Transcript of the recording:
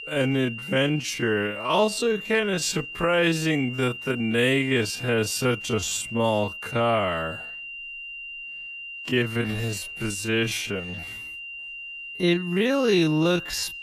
an adventure. Also, kind of surprising that the Negus has such a small car given his position. It really looks